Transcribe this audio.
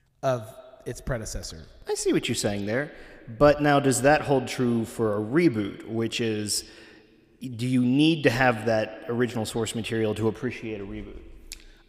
of. Its predecessor. I see what you're saying there. But now, does that hold true for a reboot? Which is, do you need to have that original source material to appreciate a reboot?